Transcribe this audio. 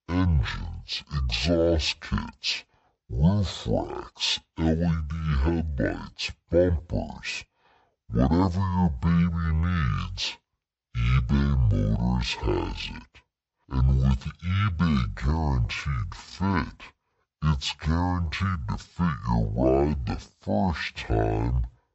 engines, exhaust kits, roof racks, LED headlights, bumpers, whatever your baby needs, eBay Motors has it. And with eBay Guaranteed Fit, it's guaranteed to fit your ride the first time,